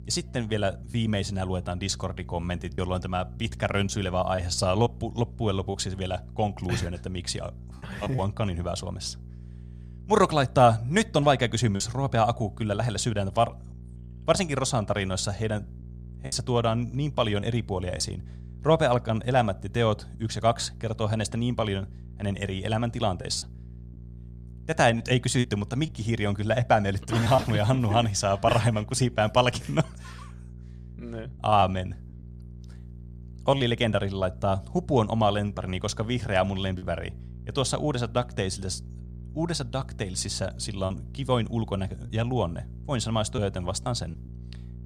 Ja sitten vielä viimeisenä luetaan Discord-kommentit, jolloin tämä pitkä rönsyilevä aihe saa loppu, loppujen lopuksi vielä konkluusion, että miksi Aku on niin hyvä Suomessa. Murrok laittaa, nyt on vaikea kysymys. Roopea Aku kyllä lähellä sydäntä. Va- varsinkin Rosan tarinoissa heidän, heissä tuodaan niin paljon eri puolia esiin. Roope Alkan elämätti teot 1 ja 2 kertoo hänestä niin paljon hänen eri elämäntilanteissa. Tätä ei nyt ei kysytty, mutta Mikki Hiiri on kyllä epämiellyttävin hahmo ja Hannu Hanhi saa parhaimman kuin siipään palkinnon. Ne. Aamen. Olli Legendari laittaa, hupu oma koska vihreä on mun lempiväri. Ja tuossa uudessa DuckTalesissa, uudessa DuckTalesissa sillä on kivoin ulkonäkö ja luonne. Voin sanoa, joten vastaan sen.